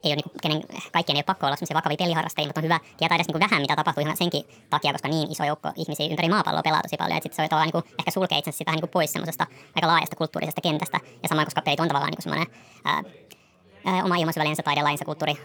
ei ole, niin kuin, kenen, kaikkien ei ole pakko olla vakavia peliharrasteja, mutta on hyvä tietää edes niin kuin vähän, mitä tapahtuu ihan senkin takia, koska niin iso joukko ihmisiä ympäri maapalloa pelaa tosi paljon, että sitten se on niin kuin, ehkä sulkee itsensä vähän niin kuin, pois aika laajasta kulttuurisesta kentästä ja samoin, koska pelit on tavallaan niin kuin semmoinen ää, ää, oma ilmaisuvälinensä, taidelainsa,